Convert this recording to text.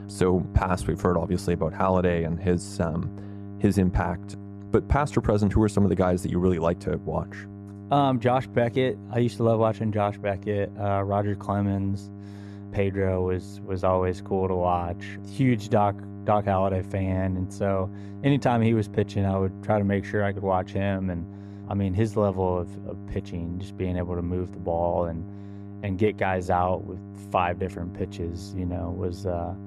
so past. We've heard obviously about Halliday and his um his impact. But past or present, who are some of the guys that you really like to watch? Um, Josh Beckett. I used to love watching Josh Beckett. Uh Roger Clemens. Pedro was was always cool to watch. Huge Doc Doc Halliday fan. And so anytime he was pitching, I would try to make sure I could watch him and. I mean, his level of, of pitching, just being able to move the ball and and get guys out with five different pitches, you know, was uh,